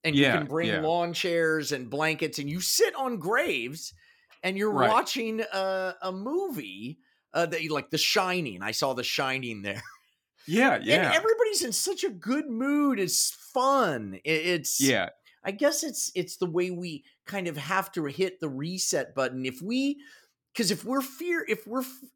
and yeah. you can bring yeah. lawn chairs and blankets, and you sit on graves, and you're right. watching a, a movie. Uh, the like the shining i saw the shining there yeah yeah And everybody's in such a good mood it's fun it's yeah i guess it's it's the way we kind of have to hit the reset button if we because if we're fear if we're f-